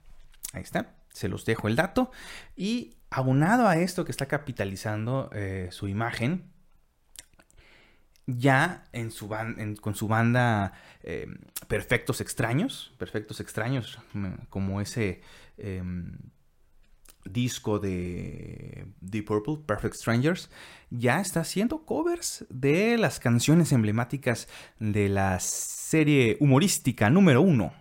ahí está, se los dejo el dato. Y abonado a esto que está capitalizando eh, su imagen, ya en su ban- en, con su banda eh, Perfectos Extraños, Perfectos Extraños, como ese... Eh, Disco de The Purple, Perfect Strangers, ya está haciendo covers de las canciones emblemáticas de la serie humorística número uno